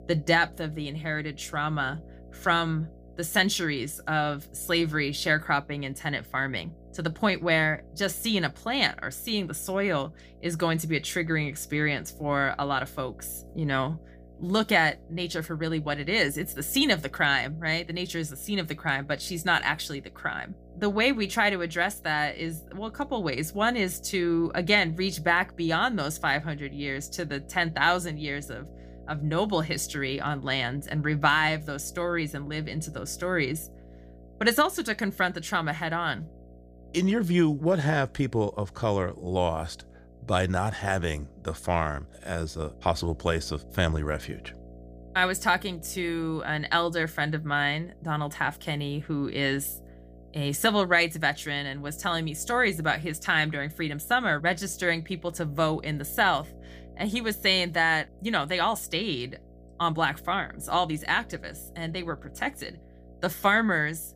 the depth of the inherited trauma from the centuries of slavery sharecropping and tenant farming to the point where just seeing a plant or seeing the soil is going to be a triggering experience for a lot of folks you know Look at nature for really what it is. It's the scene of the crime, right? The nature is the scene of the crime, but she's not actually the crime. The way we try to address that is, well, a couple of ways. One is to, again, reach back beyond those five hundred years to the ten thousand years of of noble history on land and revive those stories and live into those stories. But it's also to confront the trauma head on. In your view, what have people of color lost? By not having the farm as a possible place of family refuge, I was talking to an elder friend of mine, Donald Halfkenny, who is a civil rights veteran, and was telling me stories about his time during Freedom Summer, registering people to vote in the South. And he was saying that you know they all stayed on black farms, all these activists, and they were protected, the farmers,